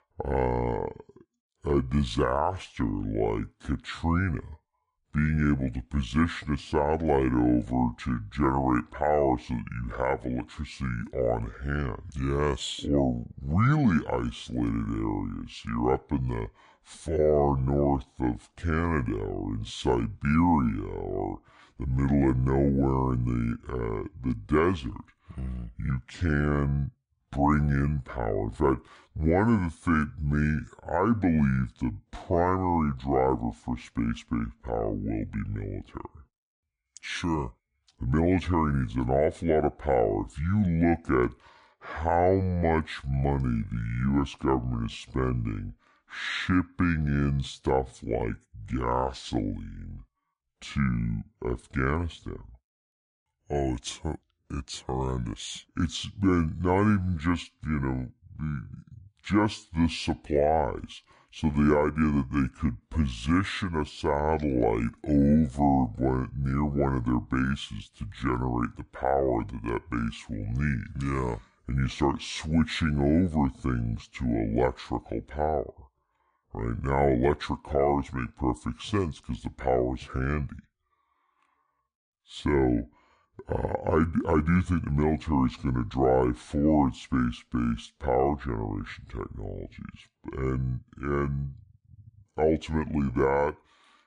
uh, a disaster like Katrina, being able to position a satellite over to generate power so that you have electricity on hand. Yes. Or really isolated areas. So you're up in the far north of Canada or in Siberia or the middle of nowhere in the, uh, the desert. Mm-hmm. You can bring in power. In fact, one of the things may, I believe the primary driver for space-based power will be military. Sure. The military needs an awful lot of power. If you look at how much money the U.S. government is spending shipping in stuff like gasoline to Afghanistan, oh, it's it's horrendous. It's not even just you know just the supplies. So the idea that they could position a satellite over near one of their bases to generate the power that that base will need, yeah, and you start switching over things to electrical power, right now electric cars make perfect sense because the power is handy. So. Uh, I I do think the military is going to drive forward space based power generation technologies, and and ultimately that